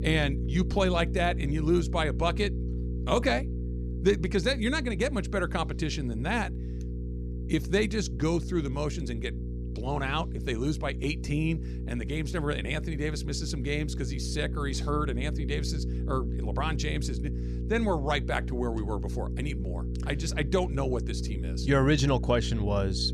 and you play like that and you lose by a bucket. Okay. The, because that, you're not going to get much better competition than that. If they just go through the motions and get blown out, if they lose by 18 and the game's never and Anthony Davis misses some games cuz he's sick or he's hurt and Anthony Davis is, or LeBron James is then we're right back to where we were before. I need more. I just I don't know what this team is. Your original question was